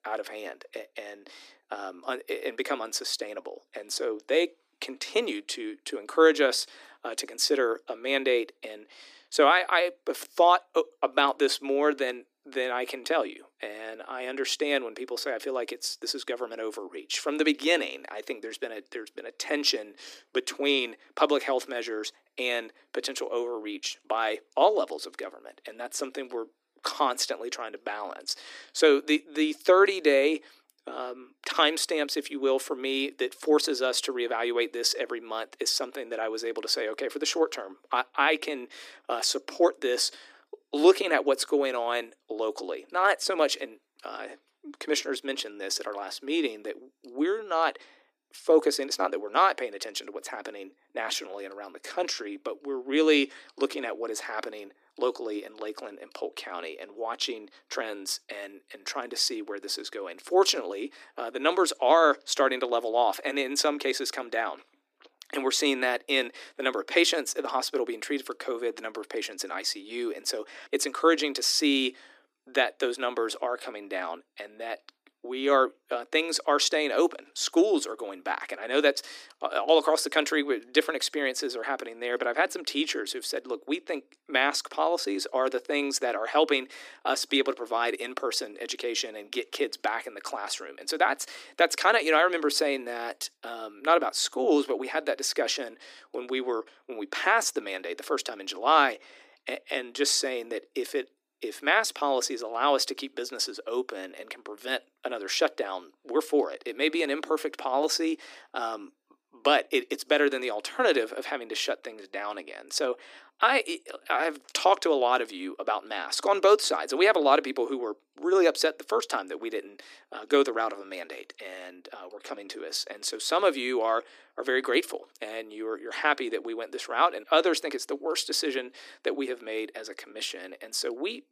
out of hand and and, um, un- and become unsustainable and so they continued to to encourage us uh, to consider a mandate and so I, I have thought about this more than than I can tell you, and I understand when people say I feel like it's this is government overreach. From the beginning, I think there's been a there's been a tension between public health measures and potential overreach by all levels of government, and that's something we're constantly trying to balance. So the the thirty day. Um, time stamps if you will for me that forces us to reevaluate this every month is something that i was able to say okay for the short term i, I can uh, support this looking at what's going on locally not so much and uh, commissioners mentioned this at our last meeting that we're not focusing it's not that we're not paying attention to what's happening nationally and around the country but we're really looking at what is happening locally in Lakeland and Polk County and watching trends and and trying to see where this is going fortunately uh, the numbers are starting to level off and in some cases come down and we're seeing that in the number of patients in the hospital being treated for covid the number of patients in icu and so it's encouraging to see that those numbers are coming down and that we are uh, things are staying open schools are going back and I know that's all across the country with different experiences are happening there but I've had some teachers who've said look we think mask policies are the things that are helping us be able to provide in-person education and get kids back in the classroom and so that's that's kind of you know I remember saying that um, not about schools but we had that discussion when we were when we passed the mandate the first time in July and, and just saying that if it if mask policies allow us to keep businesses open and can prevent another shutdown, we're for it. It may be an imperfect policy, um, but it, it's better than the alternative of having to shut things down again. So, I, I've i talked to a lot of you about masks on both sides. And we have a lot of people who were really upset the first time that we didn't uh, go the route of a mandate and uh, were coming to us. And so, some of you are. Are very grateful and you're you're happy that we went this route and others think it's the worst decision that we have made as a commission and so we,